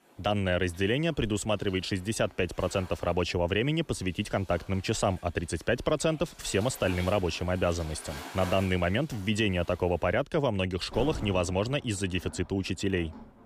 Данное разделение предусматривает 65% рабочего времени посвятить контактным часам, а 35% всем остальным рабочим обязанностям. На данный момент введение такого порядка во многих школах невозможно из-за дефицита учителей.